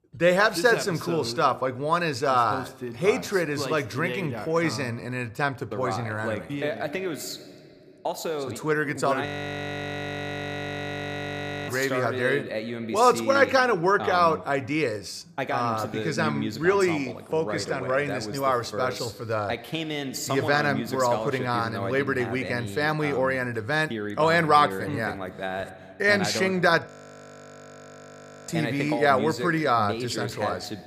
They have said some cool stuff. Like, one is uh, hatred is like drinking poison in an attempt to poison your enemy. So, Twitter gets all the gravy. How dare you? Well, it's where I kind of work out ideas uh, because I'm really focused on writing this new hour special for the the event I'm, we're all putting on in Labor Day weekend, family oriented event. Oh, and Rockfin, yeah. And Shing.tv, yeah, we're pretty uh, decentralized.